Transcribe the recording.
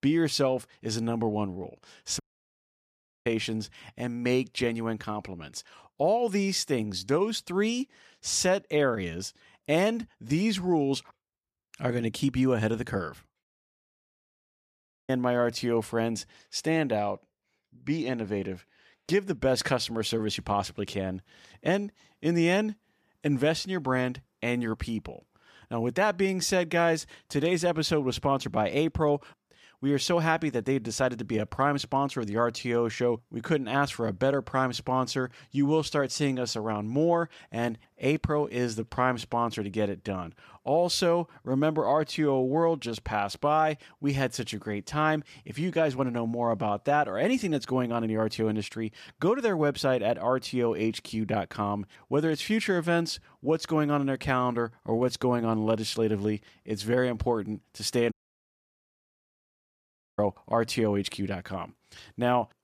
be yourself is the number one rule smile expectations and make genuine compliments all these things those three set areas and these rules are going to keep you ahead of the curve end my rto friends stand out be innovative give the best customer service you possibly can and in the end invest in your brand and your people now with that being said guys today's episode was sponsored by april we are so happy that they decided to be a prime sponsor of the rto show we couldn't ask for a better prime sponsor you will start seeing us around more and APRO is the prime sponsor to get it done. Also, remember RTO World just passed by. We had such a great time. If you guys want to know more about that or anything that's going on in the RTO industry, go to their website at rtohq.com. Whether it's future events, what's going on in their calendar, or what's going on legislatively, it's very important to stay informed Apro RTOHQ.com. Now,